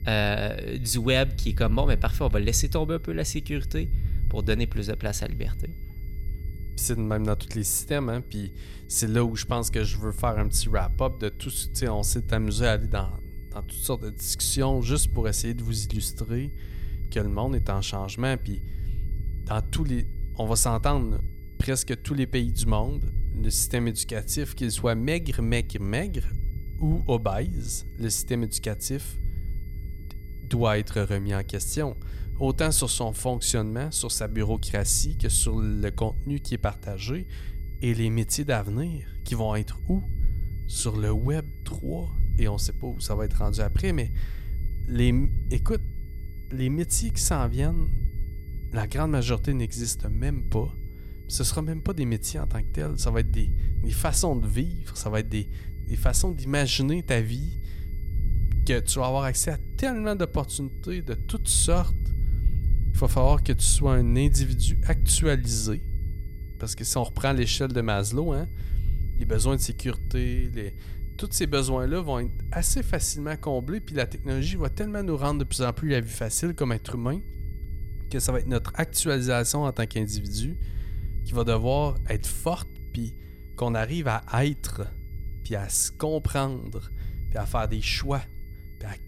euh, du web qui est comme bon, mais parfois, on va laisser tomber un peu la sécurité pour donner plus de place à la liberté c'est même dans tous les systèmes hein? puis c'est là où je pense que je veux faire un petit wrap up de tout tu sais on s'est amusé à aller dans, dans toutes sortes de discussions juste pour essayer de vous illustrer que le monde est en changement puis dans tous les on va s'entendre presque tous les pays du monde le système éducatif qu'il soit maigre maigre maigre ou obèse le système éducatif doit être remis en question Autant sur son fonctionnement, sur sa bureaucratie, que sur le contenu qui est partagé, et les métiers d'avenir qui vont être où? Sur le Web 3, et on ne sait pas où ça va être rendu après, mais les, écoute, les métiers qui s'en viennent, la grande majorité n'existe même pas. Ce ne sera même pas des métiers en tant que tels. Ça va être des, des façons de vivre, ça va être des, des façons d'imaginer ta vie, que tu vas avoir accès à tellement d'opportunités de toutes sortes. Il va falloir que tu sois un individu actualisé. Parce que si on reprend l'échelle de Maslow, hein, les besoins de sécurité, les... tous ces besoins-là vont être assez facilement comblés, puis la technologie va tellement nous rendre de plus en plus la vie facile comme être humain, que ça va être notre actualisation en tant qu'individu qui va devoir être forte, puis qu'on arrive à être, puis à se comprendre, puis à faire des choix, puis à